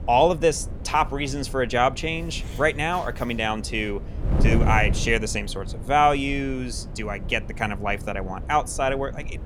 All of this top reasons for a job change right now are coming down to. Do I share the same sorts of values? Do I get the kind of life that I want outside of work? Like it